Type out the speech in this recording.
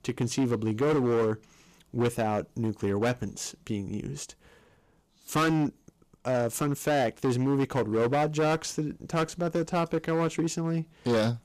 to conceivably go to war, without nuclear weapons being used. Fun, uh, fun fact: There's a movie called Robot Jocks that talks about that topic. I watched recently. Yeah,